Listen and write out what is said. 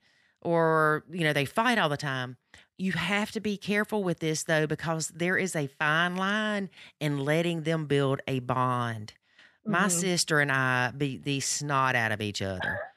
or, you know, they fight all the time. You have to be careful with this, though, because there is a fine line in letting them build a bond. Mm-hmm. My sister and I beat the be snot out of each other.